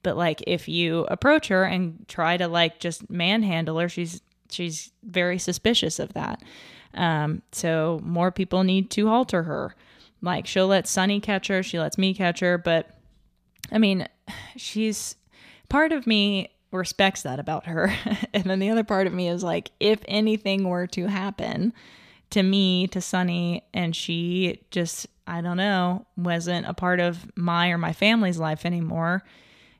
But like if you approach her and try to like just manhandle her, she's she's very suspicious of that. Um, so more people need to alter her like she'll let sunny catch her she lets me catch her but i mean she's part of me respects that about her and then the other part of me is like if anything were to happen to me to sunny and she just i don't know wasn't a part of my or my family's life anymore